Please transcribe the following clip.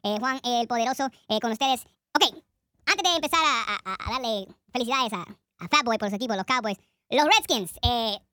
eh, Juan, eh, el Poderoso, eh, con ustedes. Ok, antes de empezar a, a, a darle felicidades a, a Fatboy por su equipo, los Cowboys, los Redskins, eh,